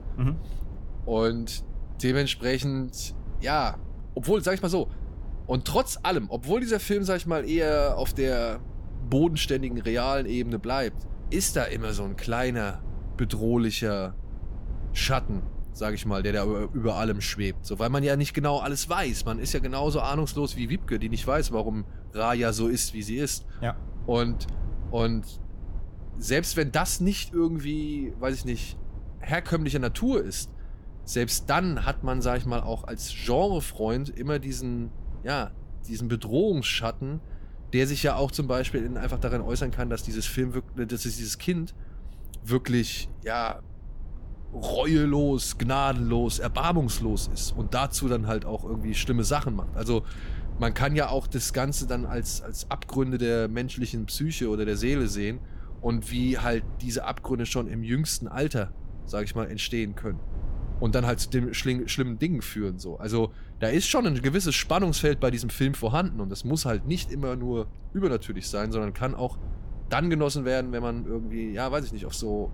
Mhm. Und dementsprechend, ja, obwohl, sag ich mal so, und trotz allem, obwohl dieser Film, sag ich mal, eher auf der Bodenständigen, realen Ebene bleibt, ist da immer so ein kleiner, bedrohlicher Schatten, sag ich mal, der da über allem schwebt. So, weil man ja nicht genau alles weiß. Man ist ja genauso ahnungslos wie Wiebke, die nicht weiß, warum Raya so ist, wie sie ist. Ja. Und, und selbst wenn das nicht irgendwie, weiß ich nicht, herkömmlicher Natur ist, selbst dann hat man, sag ich mal, auch als Genrefreund immer diesen, ja, diesen Bedrohungsschatten, der sich ja auch zum Beispiel einfach darin äußern kann, dass dieses Film, wirklich, dass dieses Kind wirklich ja reuelos, gnadenlos, erbarmungslos ist und dazu dann halt auch irgendwie schlimme Sachen macht. Also man kann ja auch das Ganze dann als als Abgründe der menschlichen Psyche oder der Seele sehen und wie halt diese Abgründe schon im jüngsten Alter, sage ich mal, entstehen können. Und dann halt zu dem schlimmen Dingen führen, so. Also, da ist schon ein gewisses Spannungsfeld bei diesem Film vorhanden und das muss halt nicht immer nur übernatürlich sein, sondern kann auch dann genossen werden, wenn man irgendwie, ja, weiß ich nicht, auf so